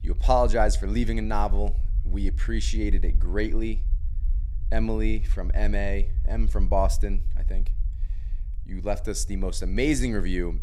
You apologized for leaving a novel. We appreciated it greatly. Emily from MA, M from Boston, I think. You left us the most amazing review,